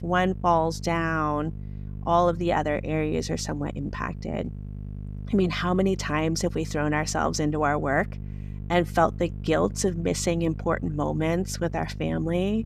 one falls down, all of the other areas are somewhat impacted. I mean, how many times have we thrown ourselves into our work and felt the guilt of missing important moments with our family